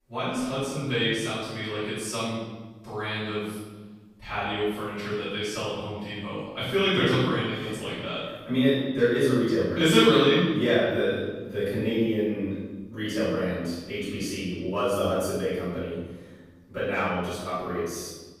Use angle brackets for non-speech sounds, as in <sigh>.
Why does Hudson Bay sound to me like it's some brand of patio furniture that they sell at Home Depot? I feel like there's a <laughs> branding that's like that. I mean it there is a retail brand. Is it really? Yeah, the the Canadian retail brand, HBC, was the Hudson Bay Company. But now just operates